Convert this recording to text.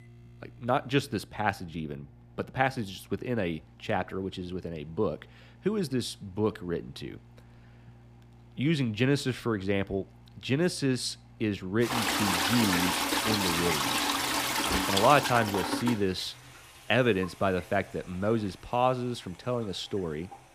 Like, not just this passage, even, but the passage is within a chapter, which is within a book. Who is this book written to? Using Genesis, for example, Genesis is written to Jews in the wilderness. And a lot of times you'll see this evidence by the fact that Moses pauses from telling a story